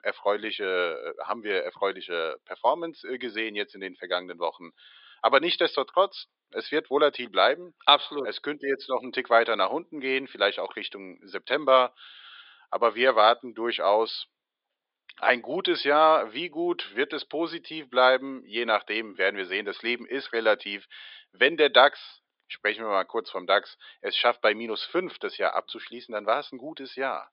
erfreuliche, haben wir erfreuliche Performance gesehen jetzt in den vergangenen Wochen. Aber nicht desto trotz, es wird volatil bleiben. Absolut. Es könnte jetzt noch einen Tick weiter nach unten gehen, vielleicht auch Richtung September. Aber wir erwarten durchaus ein gutes Jahr. Wie gut wird es positiv bleiben? Je nachdem, werden wir sehen. Das Leben ist relativ. Wenn der DAX. Sprechen wir mal kurz vom DAX, es schafft bei minus fünf das Jahr abzuschließen, dann war es ein gutes Jahr.